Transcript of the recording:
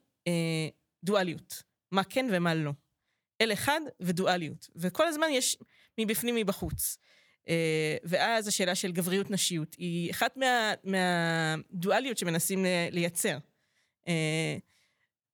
אה, דואליות, מה כן ומה לא. אל אחד ודואליות, וכל הזמן יש מבפנים מבחוץ. אה, ואז השאלה של גבריות נשיות היא אחת מה, מהדואליות שמנסים לייצר.